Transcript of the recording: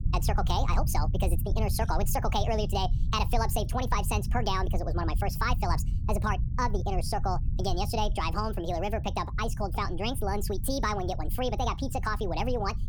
At Circle K, I hope so, because it's the Inner Circle. I went to Circle K earlier today, had a fill-up, saved 25 cents per gallon because it was one of my first five fill-ups as a part of the Inner Circle. Again, yesterday, drive home from Gila River, picked up ice-cold fountain drinks, Lund sweet tea, buy one, get one free. But they got pizza, coffee, whatever you want.